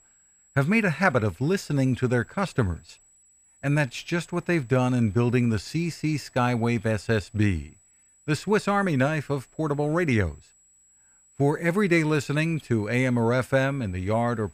have made a habit of listening to their customers, and that's just what they've done in building the CC SkyWave SSB, the Swiss Army knife of portable radios. For everyday listening to AM or FM in the yard or